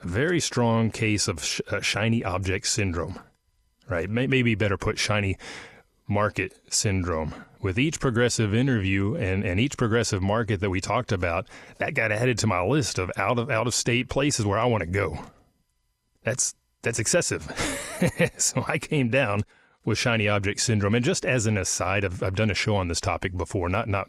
a very strong case of sh- shiny object syndrome, right? Maybe better put shiny market syndrome. With each progressive interview and and each progressive market that we talked about, that got added to my list of out of out of state places where I want to go. That's that's excessive. so I came down. With shiny object syndrome, and just as an aside, I've, I've done a show on this topic before—not not